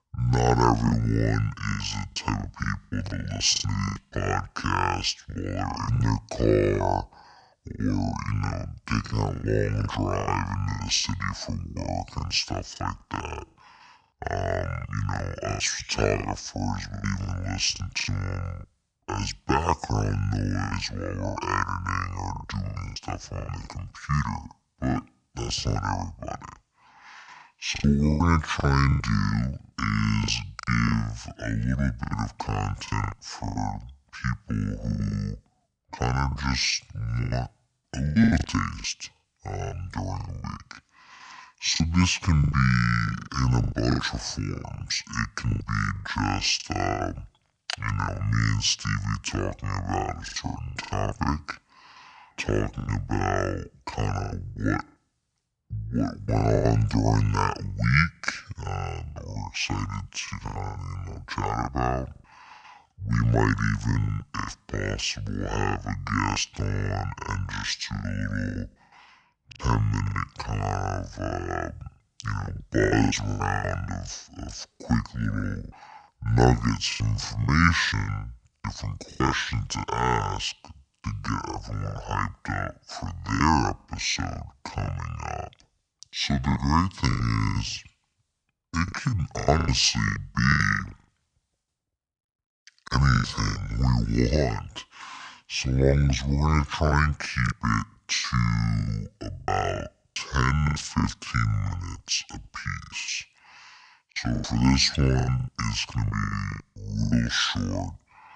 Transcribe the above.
not everyone is the type of people that listen to these podcasts while they're in their car or you know taking that long drive into the city for work and stuff like that um you know us photographers we even listen to them as background noise while we're editing or doing stuff on the computer but that's not everybody so what we're gonna try and do is give a little bit of content for people who kind of just want a little taste um, during the week so this can be in a bunch of forms it can be just, uh, you know, me and Stevie talking about a certain topic, talking about kind of what what went on during that week uh, that we're excited to kind of you know chat about. We might even, if possible, have a guest on and just do a little ten minute kind of uh, you know buzz round of of quick little nuggets of information, different questions to ask to get everyone hyped up for their episode coming up. So the great thing is, it can honestly be. Anything we want, so long as we're going to try and keep it to about 10 to 15 minutes a piece. So for this one, it's going to be real short.